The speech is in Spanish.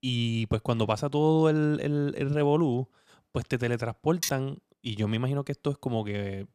y pues cuando pasa todo el, el, el revolú, pues te teletransportan y yo me imagino que esto es como que